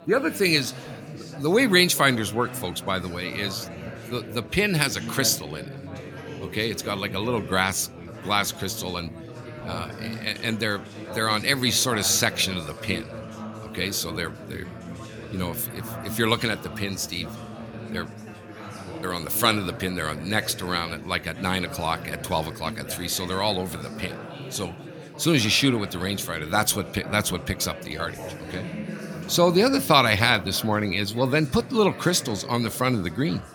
other thing is the way rangefinders work, folks, by the way, is the the pin has a crystal in it. Okay. It's got like a little grass, glass crystal and uh, and they're they're on every sort of section of the pin, okay. So they're they you know, if, if if you're looking at the pin, Steve, they're they're on the front of the pin. They're on next around at like at nine o'clock, at twelve o'clock, at three. So they're all over the pin. So as soon as you shoot it with the range fighter, that's what that's what picks up the yardage, okay. So the other thought I had this morning is, well, then put the little crystals on the front of the green